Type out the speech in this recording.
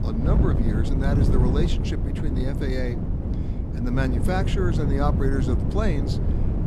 a number of years and that is the relationship between the FAA and the manufacturers and the operators of the planes